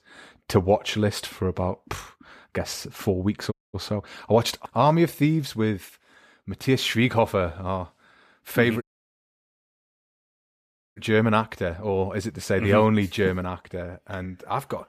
to watch list for about, pff, I guess, four weeks or so. I watched Army of Thieves with Matthias Schweighöfer, our favorite mm. German actor, or is it to say the mm. only German actor? And I've got